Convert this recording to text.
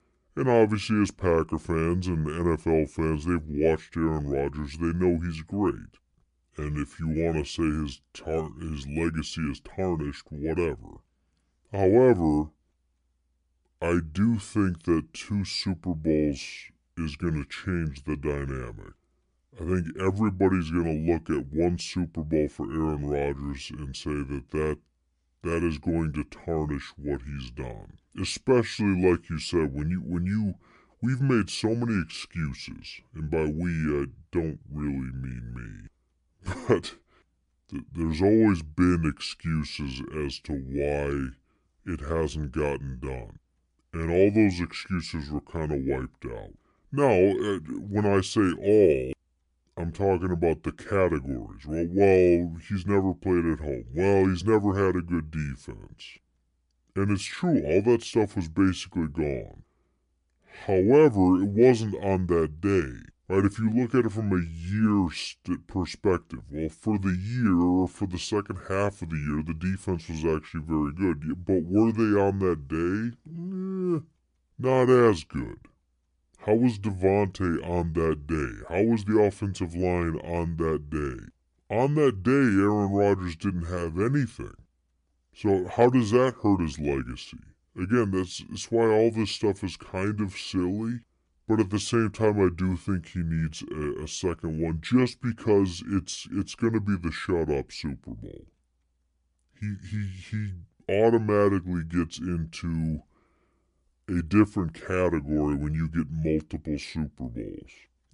And obviously as Packer fans and NFL fans, they've watched Aaron Rodgers, they know he's great. And if you want to say his tar- his legacy is tarnished, whatever. However, i do think that two super bowls is going to change the dynamic i think everybody's going to look at one super bowl for aaron rodgers and say that, that that is going to tarnish what he's done especially like you said when you when you we've made so many excuses and by we i don't really mean me but there's always been excuses as to why it hasn't gotten done and all those excuses were kind of wiped out now when i say all i'm talking about the categories well well he's never played at home well he's never had a good defense and it's true, all that stuff was basically gone. However, it wasn't on that day, right? If you look at it from a year st- perspective, well, for the year or for the second half of the year, the defense was actually very good. But were they on that day? Eh, not as good. How was Devonte on that day? How was the offensive line on that day? On that day, Aaron Rodgers didn't have anything. So, how does that hurt his legacy? Again, that's, that's why all this stuff is kind of silly. But at the same time, I do think he needs a, a second one, just because it's it's going to be the shut up Super Bowl. He, he, he automatically gets into a different category when you get multiple super bowls